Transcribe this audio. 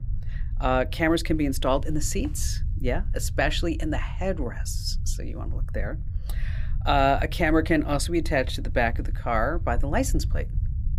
Uh, cameras can be installed in the seats, yeah, especially in the headrests. So you want to look there. Uh, a camera can also be attached to the back of the car by the license plate.